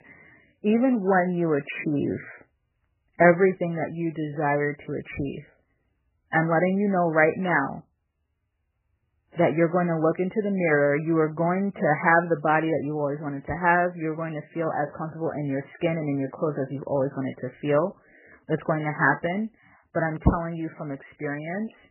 Even when you achieve everything that you desire to achieve, I'm letting you know right now. That you're going to look into the mirror, you are going to have the body that you always wanted to have, you're going to feel as comfortable in your skin and in your clothes as you've always wanted to feel. That's going to happen, but I'm telling you from experience,